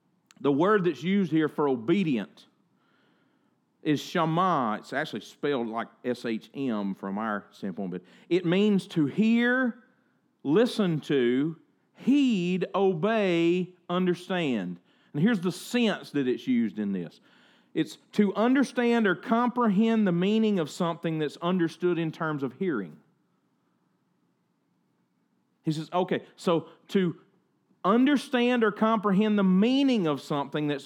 the word that's used here for obedient is Shama. It's actually spelled like S H M from our standpoint, but it means to hear, listen to, heed, obey, understand. And here's the sense that it's used in this it's to understand or comprehend the meaning of something that's understood in terms of hearing. He says, okay, so to understand or comprehend the meaning of something that's